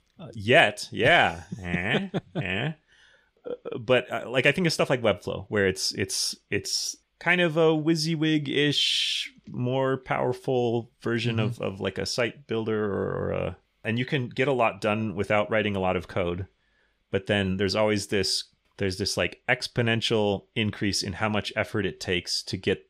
Uh, Yet. Yeah. eh? Uh, but uh, like I think of stuff like Webflow, where it's it's it's kind of a wysiwyg ish more powerful version mm-hmm. of, of like a site builder, or, or a, and you can get a lot done without writing a lot of code. But then there's always this there's this like exponential increase in how much effort it takes to get